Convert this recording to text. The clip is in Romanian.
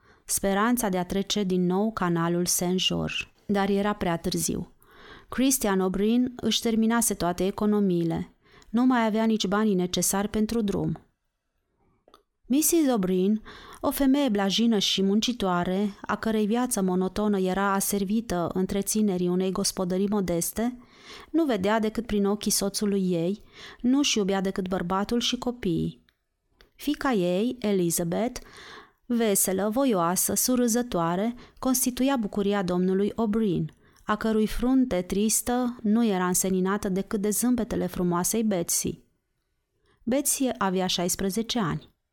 Speranța de a trece din nou canalul saint George, Dar era prea târziu. Christian O'Brien își terminase toate economiile. Nu mai avea nici banii necesari pentru drum. Mrs. O'Brien, o femeie blajină și muncitoare, a cărei viață monotonă era aservită întreținerii unei gospodării modeste, nu vedea decât prin ochii soțului ei, nu și iubea decât bărbatul și copiii. Fica ei, Elizabeth, veselă, voioasă, surâzătoare, constituia bucuria domnului O'Brien, a cărui frunte tristă nu era înseninată decât de zâmbetele frumoasei Betsy. Betsy avea 16 ani.